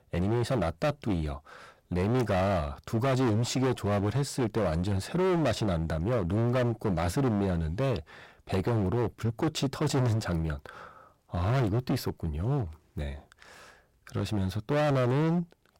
애니메이션 낫다 뚜이요 레미가 두 가지 음식의 조합을 했을 때 완전 새로운 맛이 난다며 눈 감고 맛을 음미하는데 배경으로 불꽃이 터지는 장면. 아 이것도 있었군요. 네. 그러시면서 또 하나는